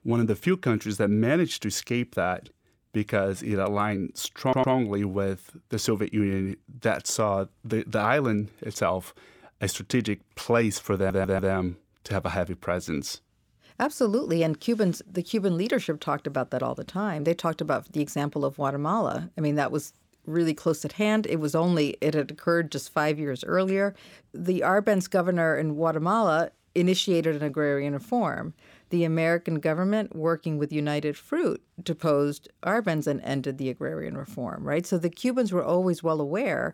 one of the few countries that managed to escape that, because it aligned strongly with the Soviet Union. That saw the the island itself a strategic place for them to have a heavy presence. Absolutely, and Cubans, the Cuban leadership talked about that all the time. They talked about the example of Guatemala. I mean, that was. Really close at hand, it was only it had occurred just five years earlier. The Arbenz governor in Guatemala initiated an agrarian reform. The American government working with United Fruit deposed Arbenz and ended the agrarian reform, right So the Cubans were always well aware